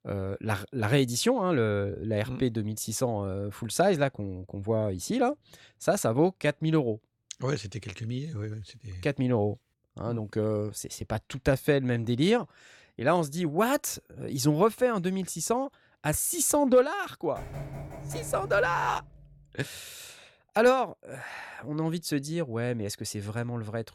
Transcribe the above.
Euh, la, la réédition, hein, le, la RP 2600 euh, full size là, qu'on, qu'on voit ici, là, ça, ça vaut 4000 euros. Ouais, c'était quelques milliers. Ouais, ouais, c'était... 4000 euros. Hein, donc, euh, ce n'est pas tout à fait le même délire. Et là, on se dit, what Ils ont refait un 2600 à 600 dollars, quoi 600 dollars Alors, on a envie de se dire, ouais, mais est-ce que c'est vraiment le vrai